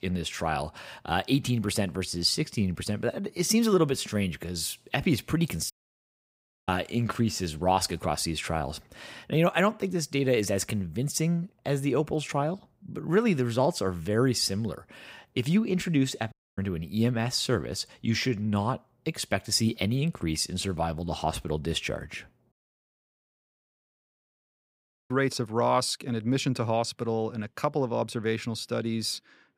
in this trial. Eighteen uh, percent versus sixteen percent. But it seems a little bit strange because EPI is pretty consistently uh, increases ROSC across these trials. Now, You know I don't think this data is as convincing as the Opals trial. But really, the results are very similar. If you introduce epinephrine to an EMS service, you should not expect to see any increase in survival to hospital discharge. improved rates of ROSC and admission to hospital in a couple of observational studies.